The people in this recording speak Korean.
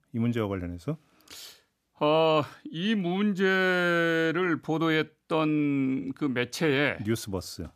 이 문제와 관련해서? 어, 이 문제를 보도했던 그 매체에. 뉴스버스.